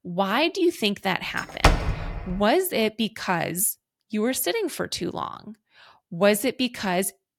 Why do you think that happened? Was it because You were sitting for too long? Was it because